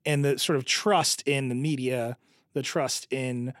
and the sort of trust in the media, the trust in